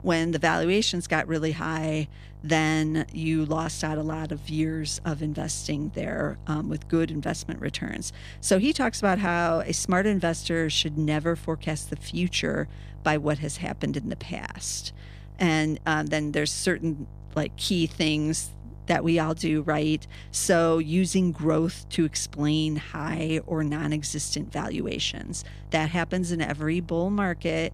when the valuations got really high, then you lost out a lot of years of investing there um, with good investment returns. So, he talks about how a smart investor should never forecast the future by what has happened in the past. And um, then there's certain. Like key things that we all do, right? So, using growth to explain high or non existent valuations that happens in every bull market.